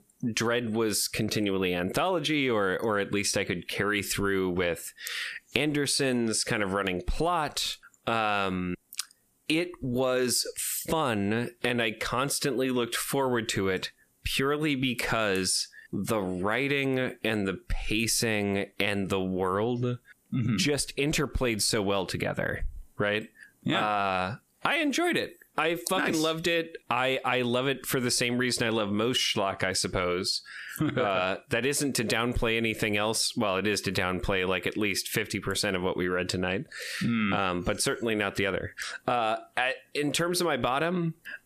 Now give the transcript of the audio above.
dread was continually anthology or or at least I could carry through with Anderson's kind of running plot um it was fun, and I constantly looked forward to it purely because the writing and the pacing and the world mm-hmm. just interplayed so well together, right? Yeah, uh, I enjoyed it. I fucking nice. loved it. I, I love it for the same reason I love most Schlock, I suppose. uh, that isn't to downplay anything else. Well, it is to downplay, like, at least 50% of what we read tonight. Mm. Um, but certainly not the other. Uh, at, in terms of my bottom,